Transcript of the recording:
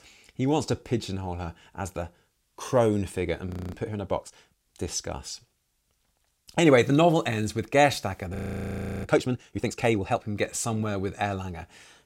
He wants to pigeonhole her as the crone figure and put her in a box. Disgust. Anyway, the novel ends with Gerstacker, the coachman who thinks Kay will help him get somewhere with Erlanger.